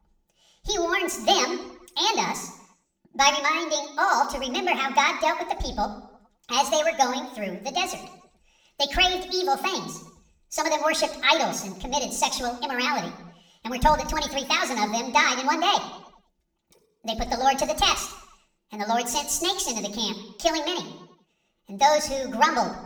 He warns them and us. By reminding all to remember how God dealt with the people as they were going through the desert, they craved evil things. Some of them worshiped idols and committed sexual immorality, and we're told that 23,000 of them died in one day. They put the Lord to the test, and the Lord sent snakes into the camp, killing many. And those who grumbled